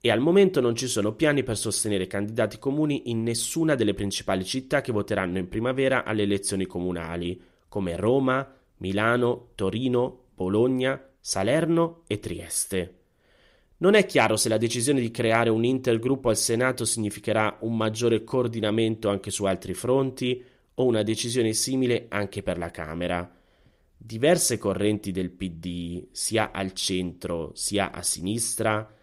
E al momento non ci sono piani per sostenere candidati comuni in nessuna delle principali città che voteranno in primavera alle elezioni comunali, come Roma, Milano, Torino, Bologna, Salerno e Trieste. Non è chiaro se la decisione di creare un intergruppo al Senato significherà un maggiore coordinamento anche su altri fronti o una decisione simile anche per la Camera. Diverse correnti del PD, sia al centro sia a sinistra,